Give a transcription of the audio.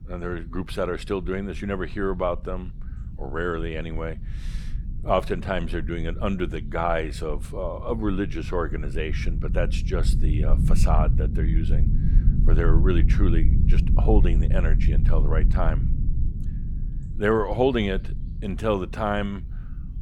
and there are groups that are still doing this you never hear about them or rarely anyway Oftentimes they're doing it under the guise of uh, a religious organization, but that's just the uh, facade that they're using for they're really truly just holding the energy until the right time. They were holding it until the time